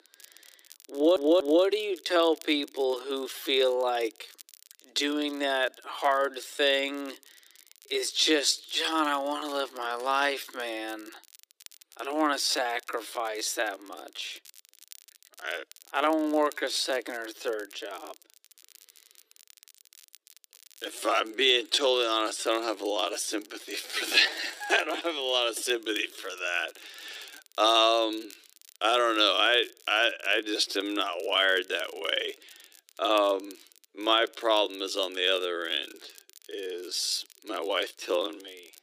What do you tell people who feel like doing that hard thing is just, John? I want to live my life, man. I don't want to sacrifice that much. Right. I don't work a second or third job. If I'm being totally honest, I don't have a lot of sympathy for that. I don't have a lot of sympathy for that. Um, I don't know. I, I, I just am not wired that way. Um, my problem is on the other end is my wife telling me,